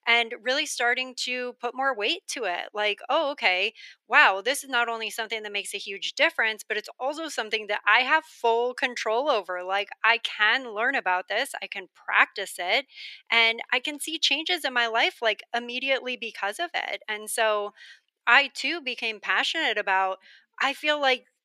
and really starting to put more weight to it like, oh okay, Wow, this is not only something that makes a huge difference, but it's also something that I have full control over. Like I can learn about this, I can practice it, and I can see changes in my life like immediately because of it. And so I too became passionate about I feel like